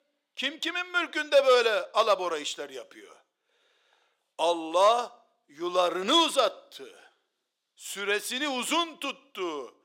kim kimin mülkünde böyle alabora işler yapıyor. Allah yularını uzattı. Süresini uzun tuttu.